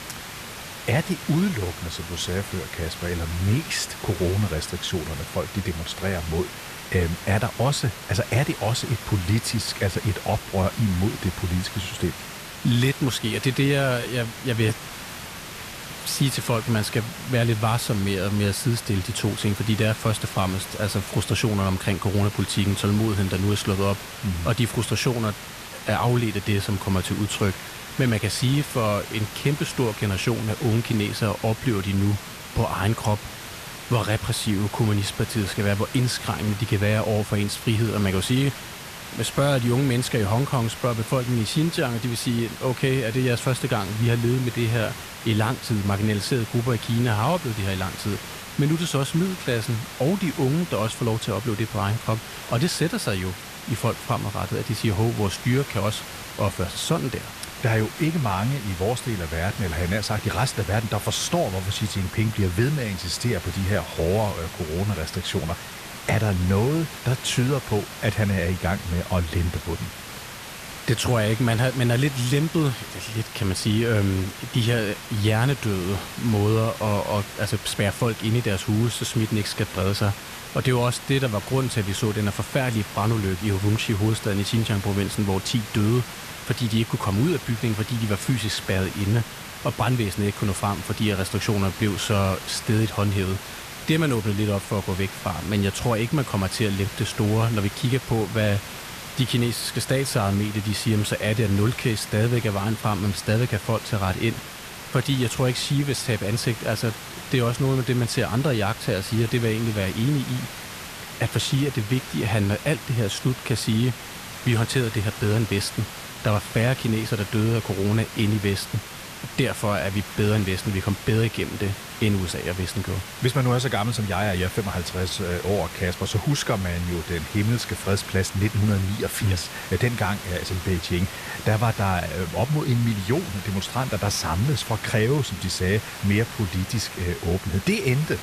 Er det udelukkende, som du sagde før, Kasper, eller mest coronarestriktionerne, folk de demonstrerer mod, er der også, altså er det også et politisk, altså et oprør imod det politiske system? Lidt måske, og det er det, jeg, jeg vil sige til folk, at man skal være lidt varsom med, med at sidestille de to ting, fordi der er først og fremmest altså frustrationer omkring coronapolitikken, tålmodheden, der nu er sluppet op, mm-hmm. og de frustrationer, er afledt af det, som kommer til udtryk. Men man kan sige, for en kæmpe stor generation af unge kinesere oplever de nu på egen krop, hvor repressive kommunistpartiet skal være, hvor indskrængende de kan være over for ens frihed. Og man kan jo sige, man spørger de unge mennesker i Hongkong, spørger befolkningen i Xinjiang, og de vil sige, okay, er det jeres første gang, vi har levet med det her i lang tid? Marginaliserede grupper i Kina har oplevet det her i lang tid. Men nu er det så også middelklassen og de unge, der også får lov til at opleve det på egen krop. Og det sætter sig jo i folk fremadrettet, at de siger, at vores dyr kan også opføre sig sådan der. Der er jo ikke mange i vores del af verden, eller har jeg nær sagt, i resten af verden, der forstår, hvorfor Xi Jinping bliver ved med at insistere på de her hårde coronarestriktioner. Er der noget, der tyder på, at han er i gang med at lempe på den? Det tror jeg ikke. Man har, man er lidt lempet, lidt kan man sige, øhm, de her hjernedøde måder at, og, altså spære folk ind i deres huse, så smitten ikke skal brede sig. Og det var også det, der var grund til, at vi så den her forfærdelige brandulykke i urumqi hovedstaden i xinjiang provinsen hvor 10 døde, fordi de ikke kunne komme ud af bygningen, fordi de var fysisk spærret inde, og brandvæsenet ikke kunne nå frem, fordi restriktionerne blev så stedigt håndhævet. Det er man åbnet lidt op for at gå væk fra, men jeg tror ikke, man kommer til at lempe det store, når vi kigger på, hvad, de kinesiske statsarer de siger, at så er det en nulcase stadigvæk er vejen frem, men stadigvæk har folk til at rette ind. Fordi jeg tror ikke, at vil tabe ansigt, altså, det er også noget med det, man ser andre jagt her og siger, det vil jeg egentlig være enig i, at for sige, at det er vigtigt, at han når alt det her slut kan sige, at vi håndterede det her bedre end Vesten. Der var færre kineser, der døde af corona inde i Vesten. Og derfor er vi bedre end Vesten, vi kom bedre igennem det, end USA og Vesten Hvis man nu er så gammel som jeg, er, jeg ja, er 55 år, Kasper, så husker man jo den himmelske fredsplads 1989, mm. dengang, altså i Beijing. Der var der op mod en million demonstranter, der samledes for at kræve, som de sagde, mere politisk åbenhed. Det endte